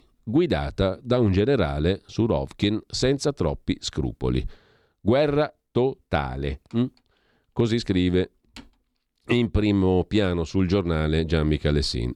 Guidata da un generale Surovkin senza troppi scrupoli. Guerra totale. Così scrive in primo piano sul giornale Gianmi Kalesin.